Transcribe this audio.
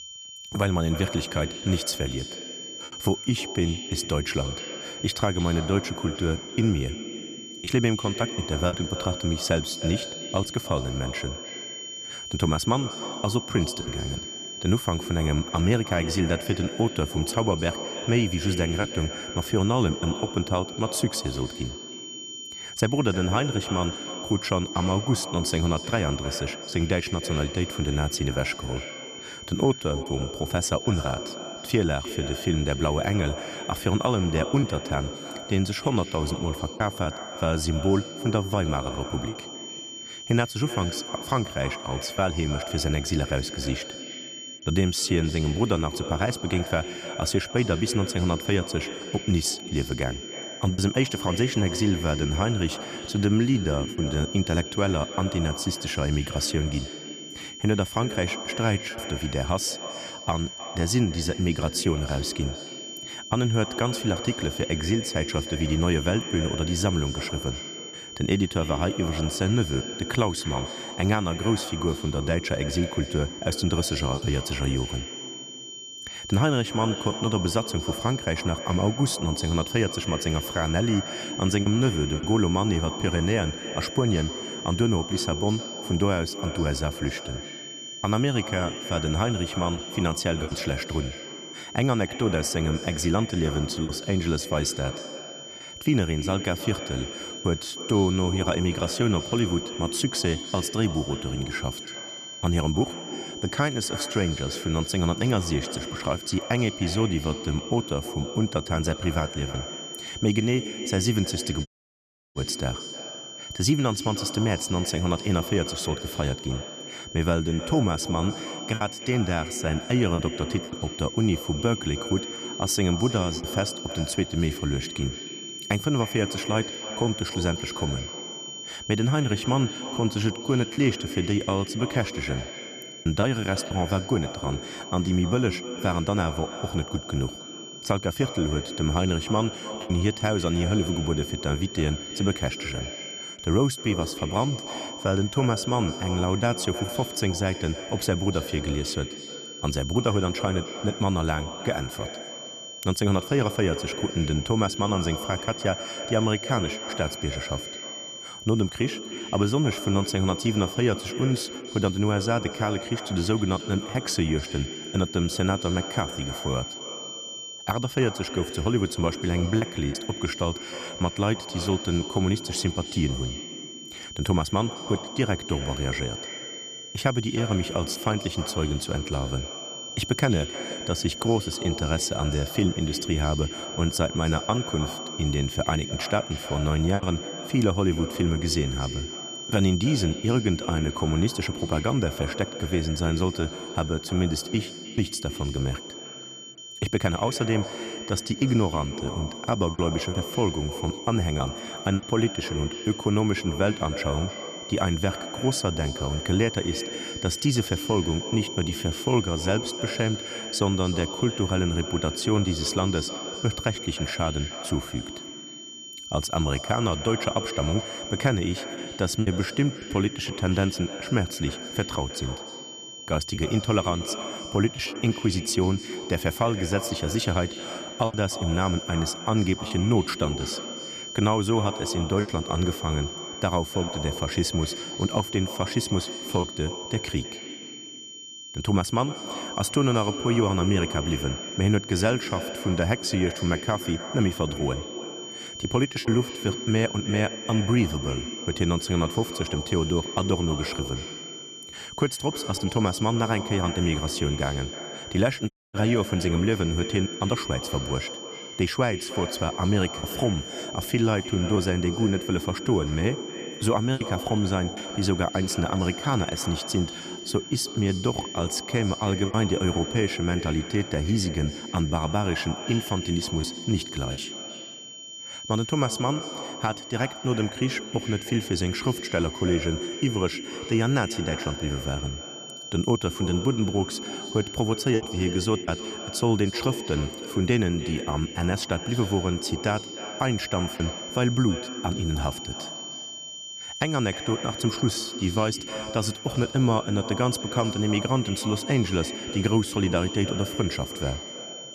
weil man in Wirklichkeit nichts verliert. Wo ich bin, ist Deutschland. Ich trage meine deutsche Kultur in mir. Ich lebe im Kontakt mit der Welt und betrachte mich selbst nicht als gefallenen Menschen. den Thomas Mann also Princeton gangen Nufang vun engemamerika exilelt dat fir de den Otter vum Zauberberg méi wie sus eng Rettung mat fir an allem en Opentaut mat Z Suchheeselt ginn. Sei bru den Heinrichmann Grot schon am August 193 seng Desch Nationalitéit vun de den naene wäsch gegroll. Den Otter vum Professor Unrät, dwilegch fir de film der Blae Engel a fir an allem der Untertern, de sech 100.000 Mol verkehrfir,wer Symbol vun der Weimarer Republik. hinnner ze fangs Frankreich als wellhemmescht fir se Exilereusgesicht dem sie en segem Bruder nach ze Paris beggingtwer, ass hipäder bis 1940 op Nis nice liewe gang. And ders im eigchte franzesschen Exil werden Heinrich zu dem Lieder vun der intellektueller antinazstischer Emigrationun ginn. Hinter der Frankreich Streitschschaftfte wie der Hass an dersinn dieserser Immigrationunreus ginn. Anneen huet ganzvi Artikel fir Exilzeititschaft wie die neue Weltbühne oder die Sammlung geschrien. Den Edteur war hai iwwergenzen Nëwe, de Klausmann, enggerner Grousfigur vun der Däitscher Exilkultur ass denn dëssegerfiriertzeger Joren. Den Heinrichmann kot no der Besatzung vu Frankreichch nach am August 1940 mat senger Fraelli an segem Nëwe dem Goloman iwwer d Pyrenäen apuien an Dënner op Lissabon vun Doauss an d'esser flüchten. An Amerika ärr den Heinrichmann finanziell ganz schlecht run. Enger anekktorder engem exilanteleewen zu Los Angeles Westad. Finaerin Salga Viertel hat doch noch Emigration nach Hollywood mit Zügse als Drehbuchautorin geschafft. An ihrem Buch The Kindness of Strangers für 1969 beschreibt sie eine Episode, dem Autor vom Untertan sein Privatleben, megenä sei sein 70. Geburtstag. Der 27. März 1941 soll gefeiert gehen, weil den Thomas Mann gerade den Tag sein älteren Doktortitel auf der Uni fu Berkeley ruht, als sein Buddha sein Fest auf den 2. Mai verlöscht ging. g4 ze schsluitit komte schlulech kommen. Me den Heinrich Mann kon sech et gunnet lechte fir déi all ze bekächtechen. E deiere Restaurantt war gunnet dran, an de mi bëllech wären dann erwer och net gut genug. Z a Viertel huet dem Heinrich Mann tonhirtas an ihr hellewegebude fir en Wien ze bekächtechen. De Roastby war verbrannt, wäll den Thomas Mann eng Laudatio vu 15 Säiten op se Bruder firgeles huet. Ansäi Bruder huet an scheinet net Mannerlängg geännfert. 1944 kroten den Thomas Mann an Frau Katja die amerikanische Staatsbürgerschaft. Nur dem Krisch, aber sonnig von 1947 uns, hat an den USA der kahle Krieg zu den sogenannten Hexenjüchten, an den Senator McCarthy gefeuert. Er hat der zu Hollywood zum Beispiel ein Blacklist, abgestellt, mit Leuten, die sollten kommunistisch Sympathien haben. Den Thomas Mann hat direkt darüber reagiert. Ich habe die Ehre, mich als feindlichen Zeugen zu entlarven. Ich bekenne, dass ich großes Interesse an der Filmindustrie habe und seit meiner Ankunft in den Vereinigten Staaten vor neun Jahren viele Hollywood-Filme gesehen habe. Wenn in diesen irgendeine kommunistische Propaganda versteckt gewesen sein sollte, habe zumindest ich nichts davon gemerkt. Ich bekenne außerdem, dass die ignorante und abergläubische Verfolgung von Anhängern einer politischen und ökonomischen Weltanschauung die ein Werk großer Denker und Gelehrter ist, dass diese Verfolgung nicht nur die Verfolger selbst beschämt, sondern der kulturellen Reputation dieses Landes beträchtlichen Schaden zufügt. Als Amerikaner deutscher Abstammung bekenne ich, dass mir bestimmte politische Tendenzen schmerzlich vertraut sind. Geistige Intoleranz, politische Inquisition, der Verfall gesetzlicher Sicherheit, all das im Namen eines angeblichen Notstandes. Genau so hat es in Deutschland angefangen. Darauf folgte der Faschismus und auf den Faschismus folgte der Krieg. Den Thomas Mann, als du nur noch ein und Jahre in Amerika blieben, war Gesellschaft von der Hexe bis McCarthy nicht mehr verdrohen. Die politische Luft wird mehr und mehr unbreathable, hat er 1950 dem Theodor Adorno geschrieben. Kurz darauf ist aus Thomas Mann nach der Migration gegangen. Die letzten drei Jahre von seinem Leben hat er an der Schweiz verburscht. Die Schweiz war zwar Amerika fromm, aber viele Leute tun doch sein, die gut nicht verstehen so Amerika fromm sein, wie sogar einzelne Amerikaner es nicht sind, so ist mir doch, als käme allgemein die europäische Mentalität der hiesigen an barbarischen Infantilismus nicht gleich. Man Thomas Mann hat direkt nur dem Krisch auch nicht viel für sein Schriftstellerkollegen, Ivrisch, der ja Nazi-Deutschland bliebe Den Otter von den Buddenbrooks hat provoziert, wie er gesagt hat, es soll den Schriften von denen, die am NS-Stadt blieben Zitat, einstampfen, weil Blut an ihnen haftet. Eine Anekdote nach zum Schluss, die weist, dass es auch nicht immer einer der ganz bekannten Immigranten zu Los Angeles die große Solidarität oder Freundschaft war.